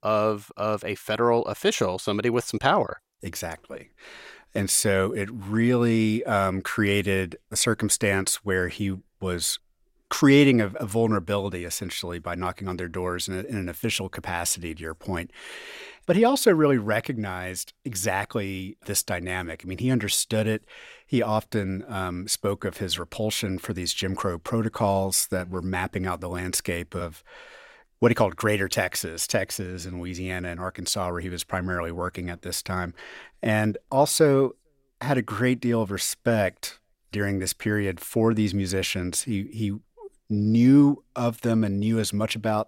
of of a federal official, somebody with some power. Exactly. And so it really um, created a circumstance where he was creating a, a vulnerability essentially by knocking on their doors in, a, in an official capacity, to your point. But he also really recognized exactly this dynamic. I mean, he understood it. He often um, spoke of his repulsion for these Jim Crow protocols that were mapping out the landscape of what he called greater Texas, Texas and Louisiana and Arkansas, where he was primarily working at this time, and also had a great deal of respect during this period for these musicians. He, he knew of them and knew as much